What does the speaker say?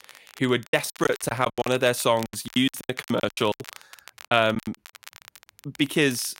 who were desperate to have one of their songs used in a commercial um, because